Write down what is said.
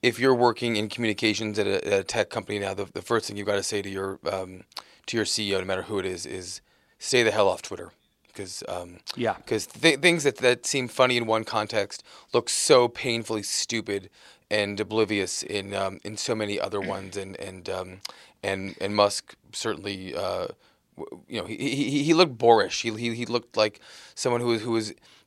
if you're working in communications at a, at a tech company now, the, the first thing you've got to say to your um, to your CEO, no matter who it is, is stay the hell off Twitter, because um, yeah, because th- things that that seem funny in one context look so painfully stupid and oblivious in um, in so many other ones, and and um, and and Musk certainly, uh, you know, he, he, he looked boorish. He, he, he looked like someone who was who was.